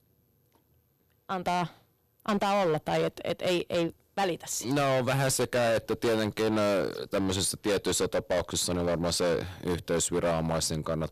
antaa, antaa olla tai et, et, et ei, ei siitä. No on vähän sekä, että tietenkin tämmöisessä tietyissä tapauksissa ne niin varmaan se yhteys viranomaisen